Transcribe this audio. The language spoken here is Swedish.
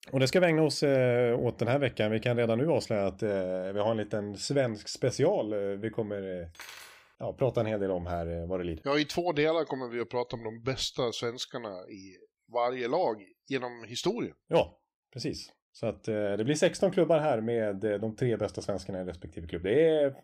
Och det ska vänga oss eh, åt den här veckan. Vi kan redan nu avslöja att eh, vi har en liten svensk special vi kommer eh, ja, prata en hel del om här vad det lider. Ja, i två delar kommer vi att prata om de bästa svenskarna i varje lag genom historien. Ja, precis. Så att, eh, det blir 16 klubbar här med eh, de tre bästa svenskarna i respektive klubb. Det är...